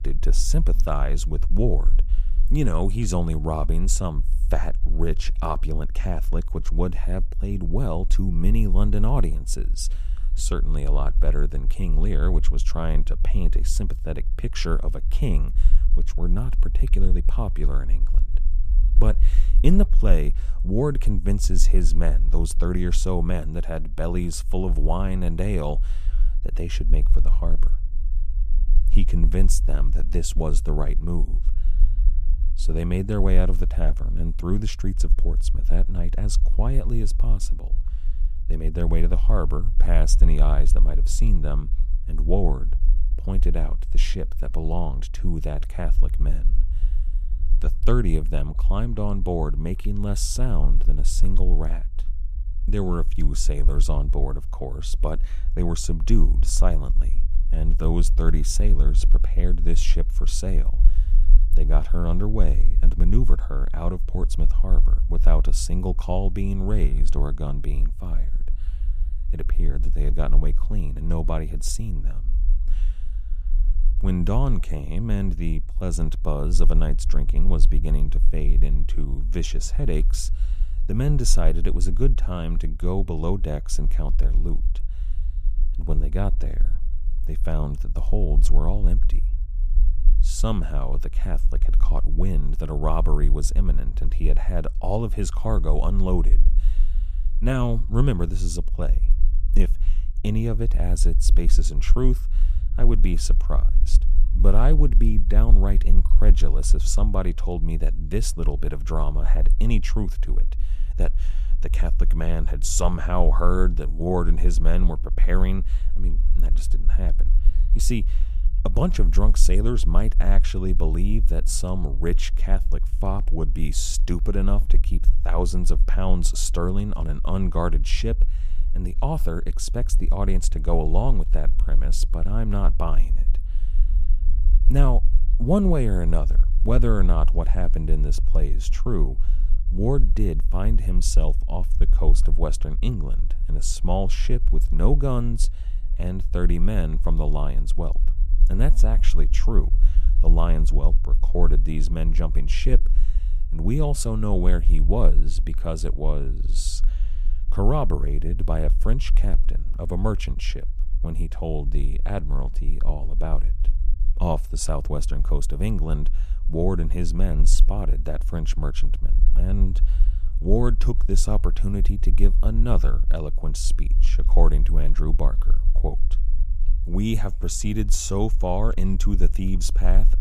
to sympathize with ward. You know, he's only robbing some fat, rich, opulent Catholic, which would have played well to many London audiences. Certainly a lot better than King Lear, which was trying to paint a sympathetic picture of a king, which were not particularly popular in England. But in the play, Ward convinces his men, those thirty or so men that had bellies full of wine and ale, that they should make for the harbor. He convinced them that this was the right move. So they made their way out of the tavern and through the streets of Portsmouth at night as quietly as possible. They made their way to the harbor, past any eyes that might have seen them, and Ward pointed out the ship that belonged to that Catholic men. The thirty of them climbed on board making less sound than a single rat. There were a few sailors on board, of course, but they were subdued silently, and those thirty sailors prepared this ship for sail— they got her underway and maneuvered her out of portsmouth harbor without a single call being raised or a gun being fired it appeared that they had gotten away clean and nobody had seen them when dawn came and the pleasant buzz of a night's drinking was beginning to fade into vicious headaches the men decided it was a good time to go below decks and count their loot and when they got there they found that the holds were all empty Somehow the Catholic had caught wind that a robbery was imminent and he had had all of his cargo unloaded. Now, remember, this is a play. If any of it has its basis in truth, I would be surprised. But I would be downright incredulous if somebody told me that this little bit of drama had any truth to it. That the Catholic man had somehow heard that Ward and his men were preparing. I mean, that just didn't happen. You see, a bunch of drunk sailors might actually believe that some rich Catholic fop would be stupid enough to keep thousands of pounds sterling on an unguarded ship, and the author expects the audience to go along with that premise, but I'm not buying it. Now, one way or another, whether or not what happened in this play is true, Ward did find himself off the coast of Western England in a small ship with no guns and thirty men from the Lion's Whelp. And that's actually true. The lion's whelp recorded these men jumping ship, and we also know where he was because it was corroborated by a French captain of a merchant ship when he told the Admiralty all about it. Off the southwestern coast of England, Ward and his men spotted that French merchantman, and Ward took this opportunity to give another eloquent speech, according to Andrew Barker. Quote, we have proceeded so far into the thieves' path